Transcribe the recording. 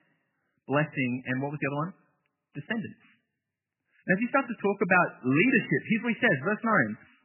blessing, and what was the other one? Descendants. And as he starts to talk about leadership, here's what he says, verse nine: